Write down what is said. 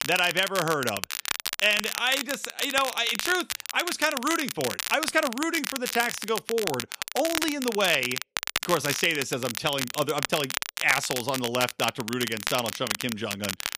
that I've ever heard of. And I just, you know, I, in truth, I was kind of rooting for it. I was kind of rooting for the tax to go forward, only in the way. Of course, I say this as I'm telling other, I'm telling assholes on the left not to root against Donald Trump and Kim Jong Un,